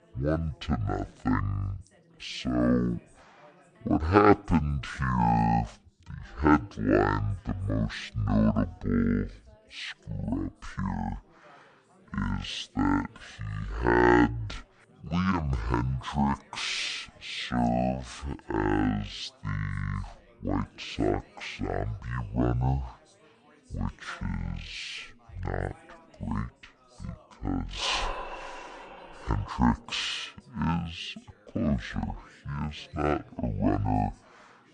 one to nothing. So, what happened here? The headline, the most notable screw up here, is that he had Liam Hendricks serve as the White Sox zombie runner, which is not great because Hendricks is a closer; he is not a runner.